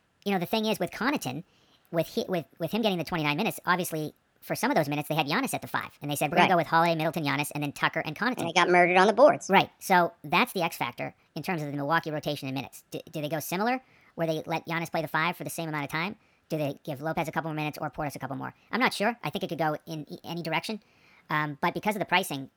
you know the thing is with Connaughton, with he, with with him getting the 29 minutes, obviously, for some of those minutes, they had Giannis at the five. And they said, We're right. going to go with Holiday, Middleton, Giannis, and then Tucker and Connaughton. And they got murdered on the boards. Right. So that's the X factor in terms of the Milwaukee rotation in minutes. Do, do they go similar where they let Giannis play the five for the same amount of time? Do they give Lopez a couple more minutes or Portis a couple more? I'm not sure. I think it could go in any direction. Um, but because of the pricing,